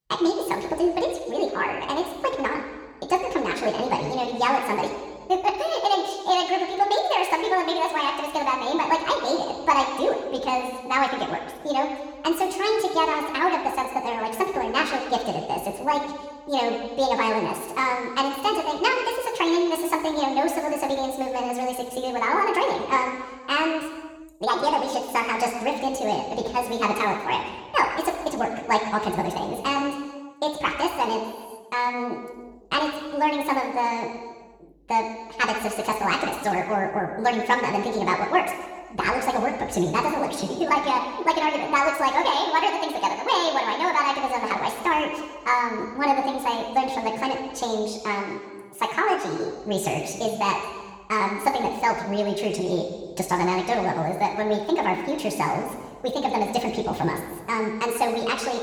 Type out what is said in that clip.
maybe some people do but it's really hard and it's like not it doesn't come naturally to anybody you know to yell at somebody in a in a group of people maybe there are some people and maybe that's why activists get a bad name but like i hate it but i do it because now i think it works you know and so trying to get us out of the sense that there are like some people are naturally gifted at this it's like you know being a violinist, um, and instead to think, no, this is a training. This is something you know. No civil disobedience movement has really succeeded without a lot of training. Um, and the idea that we should somehow just drift into it because we have a talent for it, no, it's a, it's work like all kinds of other things, and it's practice, and it's, um, and it's learning some of the, the habits of successful activists or or or learning from them and thinking about what works. that looks like a workbook to me. That doesn't look to me like a, like an argument. That looks like okay, what are the things that get in the way? What do I know about activism? How do I start? Um, one of the things I learned from the climate change um, psychology research is that um, something that felt really true to me, just on an anecdotal level is that when we think of our future selves we think of them as different people from us um, and so we actually